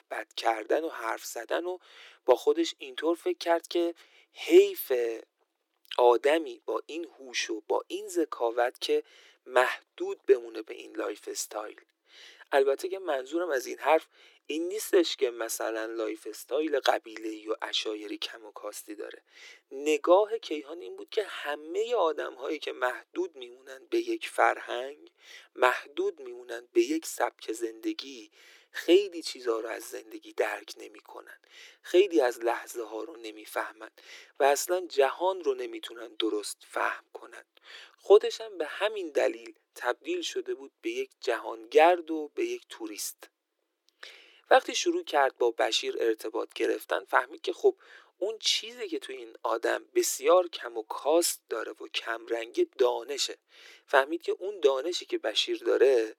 کردن و حرف زدن و با خودش اینطور فکر کرد که حیف آدمی با این هوش و با این ذکاوت که محدود بمونه به این لایف استایل البته که منظورم از این حرف این نیستش که مثلا لایف استایل قبیله و اشایری کم و کاستی داره نگاه کیهان این بود که همه آدم هایی که محدود میمونند به یک فرهنگ محدود میمونند به یک سبک زندگی خیلی چیزها رو از زندگی درک نمیکنن خیلی از لحظه ها رو نمیفهمند و اصلا جهان رو نمیتونن درست فهم کنند خودشم هم به همین دلیل تبدیل شده بود به یک جهانگرد و به یک توریست وقتی شروع کرد با بشیر ارتباط گرفتن فهمید که خب اون چیزی که تو این آدم بسیار کم و کاست داره و کم رنگ دانشه فهمید که اون دانشی که بشیر داره